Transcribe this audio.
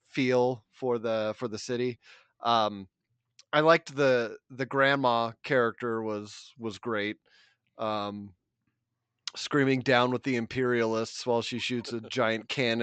feel for the for the city um, i liked the the grandma character was was great um, screaming down with the imperialists while she shoots a giant